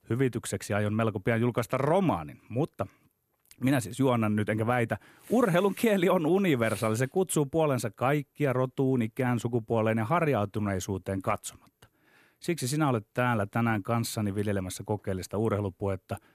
hyvitykseksi aion melko pian julkaista romaanin, mutta minä siis juonan nyt, enkä väitä. Urheilun kieli on universaali. Se kutsuu puolensa kaikkia rotuun, ikään, sukupuoleen ja harjautuneisuuteen katsomatta. Siksi sinä olet täällä tänään kanssani viljelemässä kokeellista urheilupuetta.